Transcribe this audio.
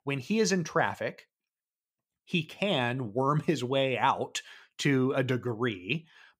when he is in traffic, he can worm his way out to a degree,